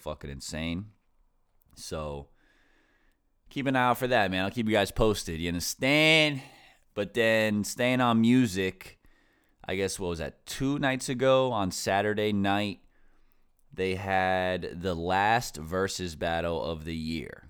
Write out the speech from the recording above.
fucking insane. So keep an eye out for that, man. I'll keep you guys posted. You understand? But then staying on music, I guess what was that two nights ago on Saturday night, they had the last versus battle of the year.